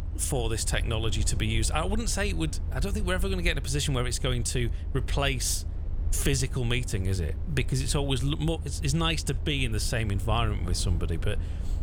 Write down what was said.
for this technology to be used. I wouldn't say it would, I don't think we're ever gonna get in a position where it's going to replace physical meeting, is it? Because it's always, more, it's, it's nice to be in the same environment with somebody, but